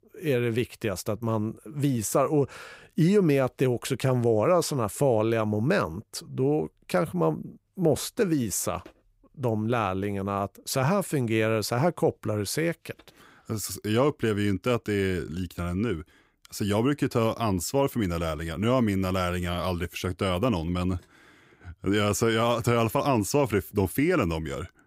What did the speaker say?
är det viktigaste att man visar. och I och med att det också kan vara sådana här farliga moment, då kanske man måste visa de lärlingarna att så här fungerar så här kopplar det säkert. Alltså, jag upplever ju inte att det är liknande nu. Alltså, jag brukar ju ta ansvar för mina lärlingar. Nu har mina lärlingar aldrig försökt döda någon, men alltså, jag tar i alla fall ansvar för det, de felen de gör.